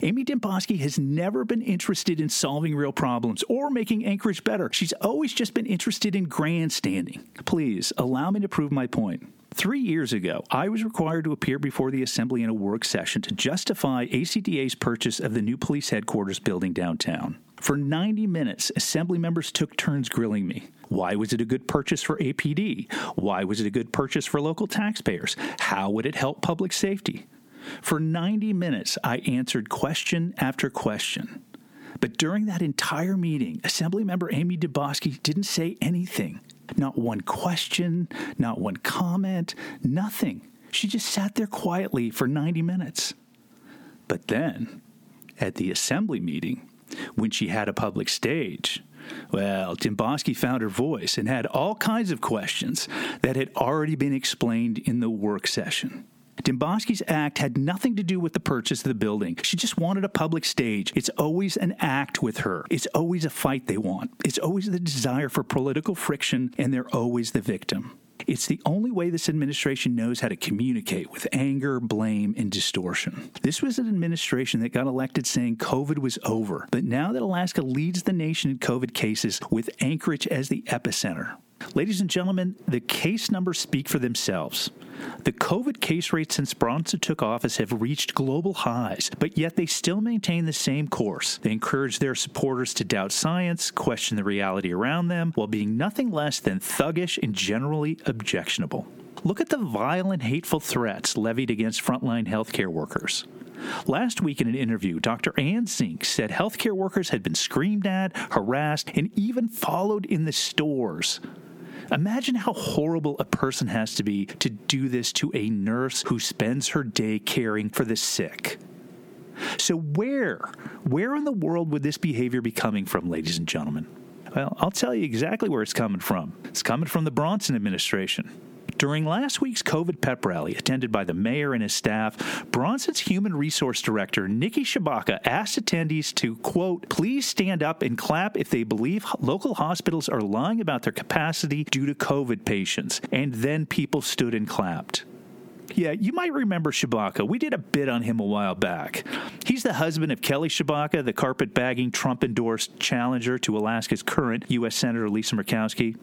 Amy Dimboski has never been interested in solving real problems or making Anchorage better. She's always just been interested in grandstanding. Please, allow me to prove my point. Three years ago, I was required to appear before the assembly in a work session to justify ACDA's purchase of the new police headquarters building downtown. For 90 minutes, assembly members took turns grilling me. Why was it a good purchase for APD? Why was it a good purchase for local taxpayers? How would it help public safety? For 90 minutes, I answered question after question. But during that entire meeting, Assemblymember Amy Dimboski didn't say anything. Not one question, not one comment, nothing. She just sat there quietly for 90 minutes. But then, at the Assembly meeting, when she had a public stage, well, Dimboski found her voice and had all kinds of questions that had already been explained in the work session. Demboski's act had nothing to do with the purchase of the building. She just wanted a public stage. It's always an act with her. It's always a fight they want. It's always the desire for political friction, and they're always the victim. It's the only way this administration knows how to communicate with anger, blame, and distortion. This was an administration that got elected saying COVID was over. But now that Alaska leads the nation in COVID cases with Anchorage as the epicenter. Ladies and gentlemen, the case numbers speak for themselves. The COVID case rates since Bronson took office have reached global highs, but yet they still maintain the same course. They encourage their supporters to doubt science, question the reality around them, while being nothing less than thuggish and generally objectionable. Look at the violent, hateful threats levied against frontline healthcare workers. Last week in an interview, Dr. Ann Sink said healthcare workers had been screamed at, harassed, and even followed in the stores. Imagine how horrible a person has to be to do this to a nurse who spends her day caring for the sick. So, where, where in the world would this behavior be coming from, ladies and gentlemen? Well, I'll tell you exactly where it's coming from. It's coming from the Bronson administration. During last week's COVID pep rally, attended by the mayor and his staff, Bronson's human resource director, Nikki Shabaka, asked attendees to quote, "Please stand up and clap if they believe local hospitals are lying about their capacity due to COVID patients." And then people stood and clapped. Yeah, you might remember Shabaka. We did a bit on him a while back. He's the husband of Kelly Shabaka, the carpet bagging Trump-endorsed challenger to Alaska's current U.S. Senator Lisa Murkowski.